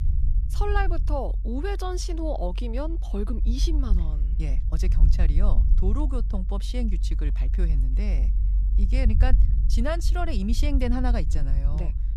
설날부터 우회전 신호 어기면 벌금 20만 원. 예. 어제 경찰이요. 도로교통법 시행 규칙을 발표했는데 이게 그러니까 지난 7월에 이미 시행된 하나가 있잖아요. 네.